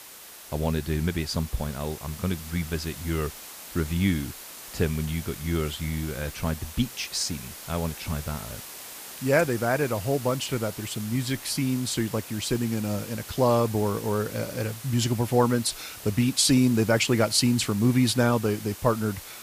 I want to do. Maybe at some point I'll I'm going to revisit your review Tim when you got yours you uh, tried the beach scene. I want to try that out. Yeah, they've added a whole bunch to that. There's some music scenes, so like you're sitting in a in a club or, or at a musical performance. The beat scene. They've actually got scenes from movies now. They, they partnered,